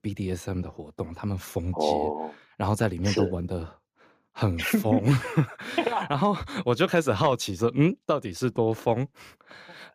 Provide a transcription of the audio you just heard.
BDSM 的活动，他们封街、哦，然后在里面都玩的。很疯 ，然后我就开始好奇说：“嗯，到底是多疯